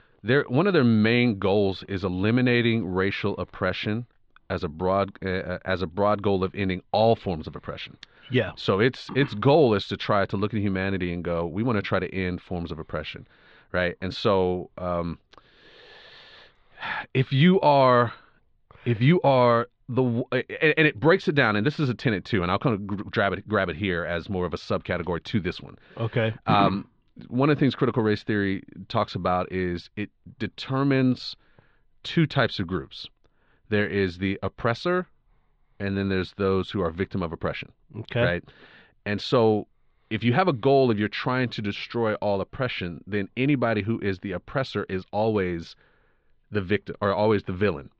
their one of their main goals is eliminating racial oppression as a broad uh, as a broad goal of ending all forms of oppression yeah so it's its goal is to try to look at humanity and go we want to try to end forms of oppression right and so um, if you are if you are the and, and it breaks it down and this is a tenet too and i'll kind of grab it, grab it here as more of a subcategory to this one okay um, one of the things critical race theory talks about is it determines two types of groups there is the oppressor and then there's those who are victim of oppression Okay. Right, and so, if you have a goal if you're trying to destroy all oppression, then anybody who is the oppressor is always the victim or always the villain,